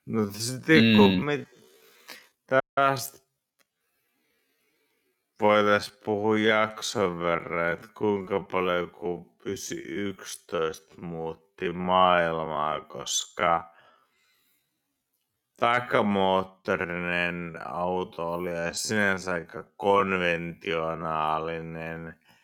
No sitten kun mm. tästä voitaisiin puhua jakson verran, että kuinka paljon joku 11 muutti maailmaa, koska takamoottorinen auto oli ja sinänsä aika konventionaalinen.